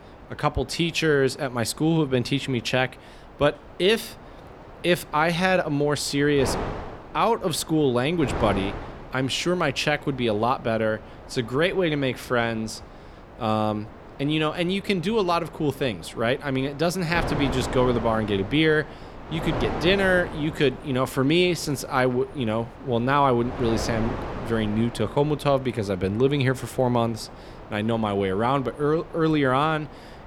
a couple teachers at my school who have been teaching me Czech. But if if I had a more serious out of school language buddy. I'm sure my check would be a lot better. It's a great way to make friends, um, and you know, and you can do a lot of cool things, right? I mean, it doesn't have to be just go to the bar and get a beer. You could get dinner. You could, you know, for me, since I would, you know, well, now I wouldn't really say I'm very new to Komotov because I've been living here for four months and I know my way around. But er- earlier on,